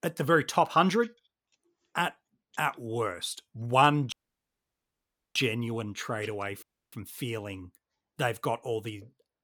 at the very top hundred at at worst one genuine trade away from feeling they've got all the